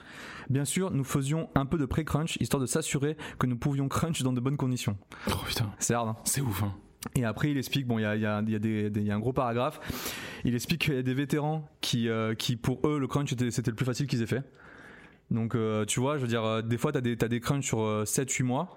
Bien sûr, nous faisions un peu de pré-crunch histoire de s'assurer que nous pouvions crunch dans de bonnes conditions. Oh putain. C'est hard. Hein c'est ouf. Hein et après, il explique bon, il y, y, y, y a un gros paragraphe. Il explique qu'il y a des vétérans qui, euh, qui pour eux, le crunch, était, c'était le plus facile qu'ils aient fait. Donc, euh, tu vois, je veux dire, euh, des fois, tu as des, des crunchs sur euh, 7-8 mois.